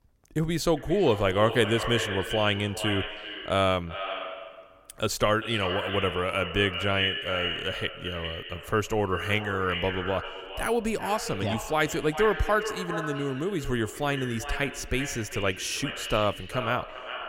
it would be so cool if like okay this mission we're flying into um, a start, you know, wh- whatever, a, a big giant, uh, a, you know, a, a first order hangar and blah blah blah. That would be awesome. And yeah. you fly through it. Like there are parts even in the newer movies where you're flying in these tight spaces to like shoot stuff and come out.